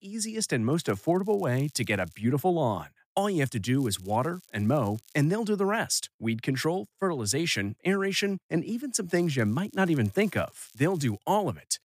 easiest and most affordable way to get a beautiful lawn. All you have to do is water and mow, and they'll do the rest: weed control, fertilization, aeration, and even some things you might not even think of. They'll do all of it,